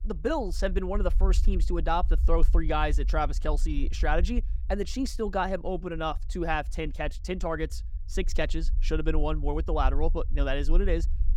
the Bills have been one of the first teams to adopt the throw three guys at Travis Kelsey strategy. And that she still got him open enough to have 10 catch, 10 targets, six catches. Should have been one more with the lateral, but you no, know, that is what it is.